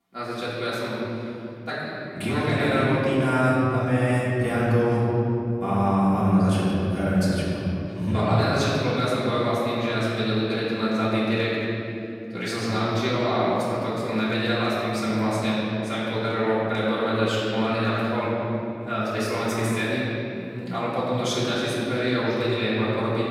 Na začiatku ja som tak gilotína, gilotína, tam je triangle a áno, na začiatku, RNC. No, uh-huh. to hlavne na začiatku, lebo ja som bojoval s tým, že ja som vedel udrieť len zadný direkt, ktorý som sa naučil a ostatok som nevedel a s tým som vlastne sa mi podarilo prebojovať až pomaly na vrchol z tej slovenskej scény. Ale potom došli ťažší superi a už vedeli, jak ma porobiť.